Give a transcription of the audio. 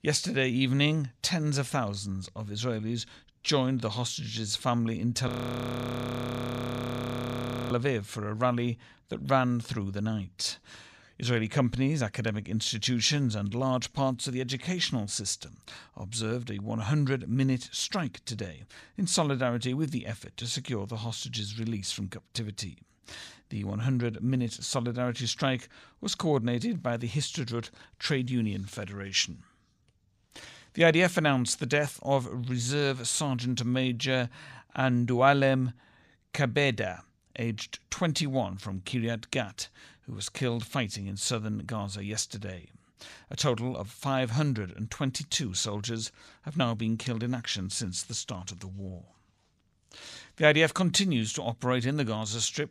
Yesterday evening, tens of thousands of Israelis joined the hostages' family in Tel Aviv for a rally that ran through the night. Israeli companies, academic institutions, and large parts of the educational system observed a one hundred minute strike today, in solidarity with the effort to secure the hostages' release from captivity. The one hundred minute solidarity strike was coordinated by the Histadrut Trade Union Federation. The IDF announced the death of Reserve Sergeant Major Andualem Kabeda, aged twenty one from Kiryat Gat, who was killed fighting in southern Gaza yesterday? A total of 522 soldiers have now been killed in action since the start of the war. The IDF continues to operate in the Gaza